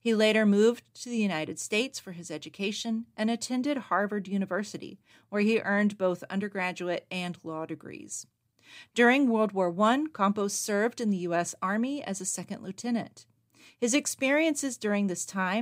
He later moved to the United States for his education and attended Harvard University, where he earned both undergraduate and law degrees. During World War I, Campos served in the U.S. Army as a second lieutenant. His experiences during this